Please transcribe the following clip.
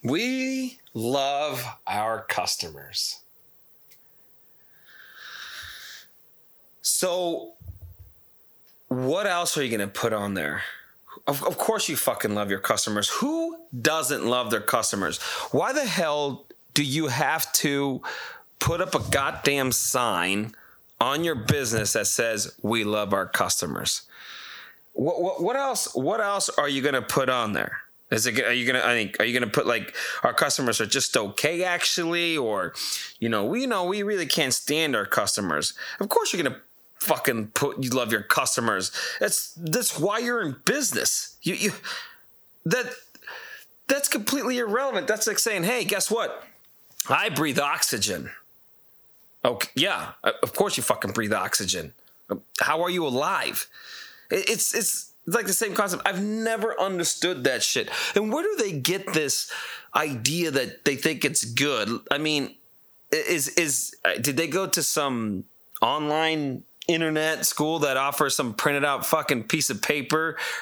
we love our customers so what else are you gonna put on there of, of course you fucking love your customers who doesn't love their customers why the hell do you have to put up a goddamn sign on your business that says we love our customers what what, what else what else are you gonna put on there is it, are you gonna? I think. Are you gonna put like our customers are just okay actually, or, you know, we know we really can't stand our customers. Of course, you're gonna fucking put. You love your customers. That's that's why you're in business. You you that that's completely irrelevant. That's like saying, hey, guess what? I breathe oxygen. Okay. Yeah. Of course, you fucking breathe oxygen. How are you alive? It, it's it's. It's like the same concept. I've never understood that shit. And where do they get this idea that they think it's good? I mean, is is did they go to some online internet school that offers some printed out fucking piece of paper?